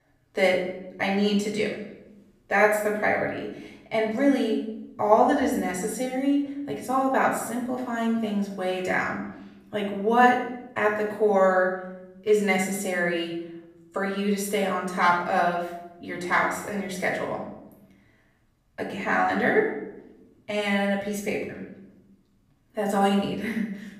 that I need to do. That's the priority. And really, all that is necessary, like it's all about simplifying things way down. Like, what at the core is necessary for you to stay on top of your tasks and your schedule? A calendar and a piece of paper. That's all you need.